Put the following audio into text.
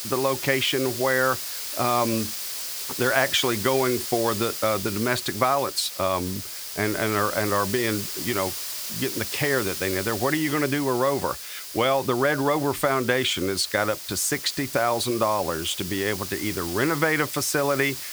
the location where um, they're actually going for the uh, the domestic violence, um, and and are, and are being you know. Getting the care that they need there. What are you going to do with Rover? Well, the Red Rover Foundation has got up to sixty thousand dollars to be able to either renovate a facility